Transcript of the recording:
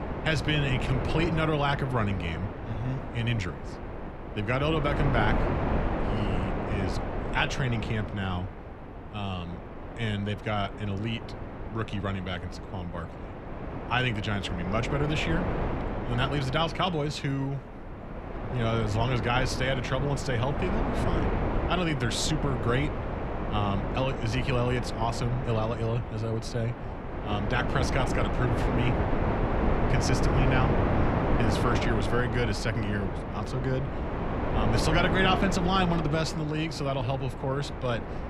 has been a complete and utter lack of running game mm-hmm. and injuries. They've got Odell Beckham back. He is at training camp now, um, and they've got an elite rookie running back in Saquon Barkley. I think the Giants are going to be much better this year, and then that leaves the Dallas Cowboys, who you know as long as guys stay out of trouble and stay healthy they'll be fine i don't think they're super great um El- ezekiel elliott's awesome ilala ilala as i would say um Dak prescott's got approved for me consistently now mm-hmm. his first year was very good his second year was not so good um, they still got a great offensive line one of the best in the league so that'll help of course but